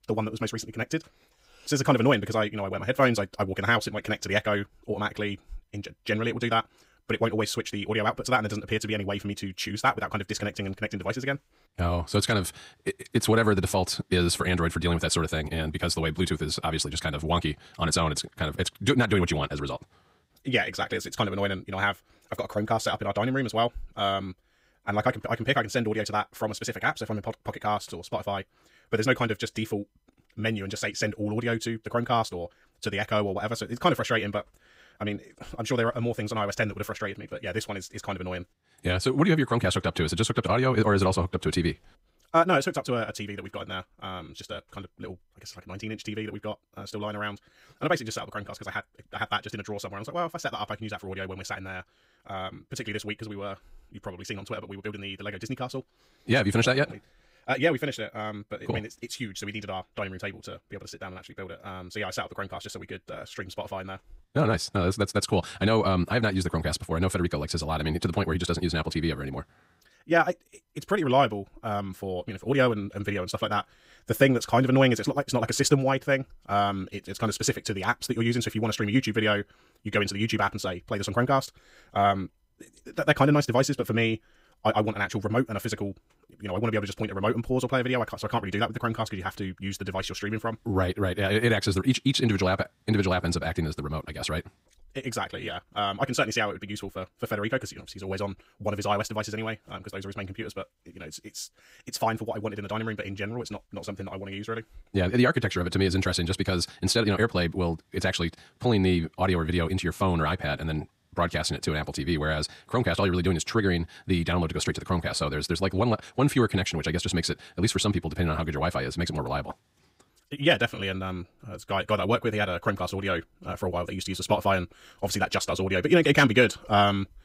the one that was most recently connected. So, this is a kind of annoying because I, you know, I wear my headphones, I I walk in the house, it might connect to the Echo automatically. In Inge- Generally, it will do that, but it won't always switch the audio output to that. And there doesn't appear to be any way for me to choose that without kind of disconnecting and connecting devices again. Oh, so it's kind of. It, it's whatever the default is for Android for dealing with that sort of thing. And because the way Bluetooth is obviously just kind of wonky on its own, it's kind of, it's do, not doing what you want as a result. Yeah, exactly. It's, it's kind of annoying. And you know, I have, I've got a Chromecast set up in our dining room as well. Um, and like I can, I can pick, I can send audio to that from a specific app. So if I'm in pod, pocket casts or Spotify, but there's no kind of just default, menu and just say send all audio to the chromecast or to the echo or whatever so it's kind of frustrating but i mean i'm sure there are more things on ios 10 that would have frustrated me but yeah this one is is kind of annoying yeah so what do you have your chromecast hooked up to is it just hooked up to audio or is it also hooked up to a tv uh no it's hooked up to a, a tv that we've got in there um it's just a kind of little i guess it's like a 19 inch tv that we've got uh, still lying around and i basically just set up a chromecast because i had i had that just in a drawer somewhere and i was like well if i set that up i can use that for audio when we're sat in there um particularly this week because we were you've probably seen on twitter but we were building the the lego disney castle yeah have you finished uh, that yet we, uh yeah we finished it um but it, cool. i mean it's it's huge so we needed our dining room table to be able to sit down and actually build it um, so yeah i set up the chromecast just so we could uh, stream spotify in there oh nice no that's that's, that's cool i know um, i have not used the chromecast before i know federico likes his a lot i mean to the point where he just doesn't use an apple tv ever anymore yeah I, it's pretty reliable um, for you know for audio and, and video and stuff like that the thing that's kind of annoying is it's not like it's not like a system-wide thing um it, it's kind of specific to the apps that you're using so if you want to stream a youtube video you go into the youtube app and say play this on chromecast um they're kind of nice devices but for me i I want an actual remote and a physical you know i want to be able to just point a remote and pause or play a video i can so i can't really do that with the chromecast because you have to use the device you're streaming from right right yeah it, it acts as the each, each individual app Individual app ends up acting as the remote, I guess, right? Exactly, yeah. Um, I can certainly see how it would be useful for, for Federico because, you know, obviously he's always on one of his iOS devices anyway, because um, those are his main computers. But, you know, it's it's it's fine for what I wanted in the dining room, but in general, it's not, not something that I want to use really. Yeah, the, the architecture of it to me is interesting just because instead, you know, AirPlay will, it's actually pulling the audio or video into your phone or ipad and then broadcasting it to an apple tv whereas chromecast all you're really doing is triggering the download to go straight to the chromecast so there's there's like one le- one fewer connection which i guess just makes it at least for some people depending on how good your wi-fi is it makes it more reliable yeah definitely and um uh, this guy guy that i work with he had a chromecast audio uh, for a while that he used to use the spotify and Obviously, that just does audio, but you know, it, it can be good. Um,